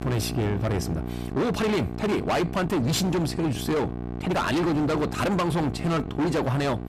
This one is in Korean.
보내시길 바라겠습니다. 5581님 테디 와이프한테 위신 좀 세워주세요. 테디가 안 읽어준다고 다른 방송 채널 돌리자고 하네요.